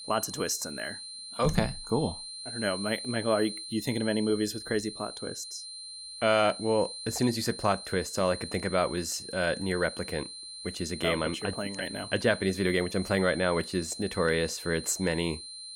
lots of twists in there. Okay, cool. I don't know. Michael, are you, are you thinking of any movies with crazy plot twists? Uh, well, as soon as you said plot twists, all I could think about was uh, Near Replicant, which is a game oh, I'm playing I, right now. A Japanese video game which I'm playing right now, which is notorious for its many.